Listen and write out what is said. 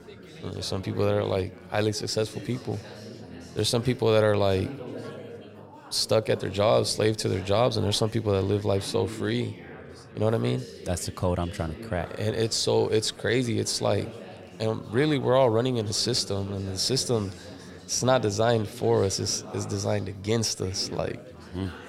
And there's some people that are like highly successful people. There's some people that are like, stuck at their jobs slave to their jobs and there's some people that live life so free you know what i mean that's the code i'm trying to crack and it's so it's crazy it's like and really we're all running in a system and the system it's not designed for us it's, it's designed against us like mm-hmm.